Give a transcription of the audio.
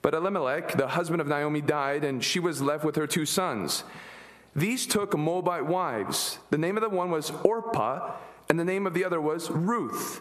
But Elimelech, the husband of Naomi, died, and she was left with her two sons. These took Moabite wives. The name of the one was Orpah, and the name of the other was Ruth.